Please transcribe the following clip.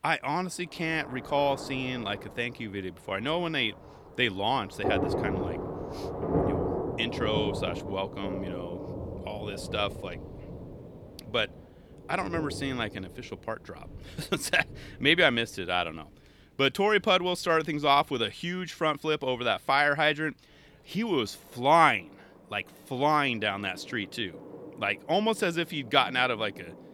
I honestly can't recall seeing like a thank you video before. I know when they they launched, they had this kind of like you know intro slash welcome, you know all this stuff. Like, but I don't remember seeing like an official part drop. Maybe I missed it. I don't know. But Tori Pudwill started things off with a huge front flip over that fire hydrant. He was flying, like flying down that street too, like almost as if he'd gotten out of like a,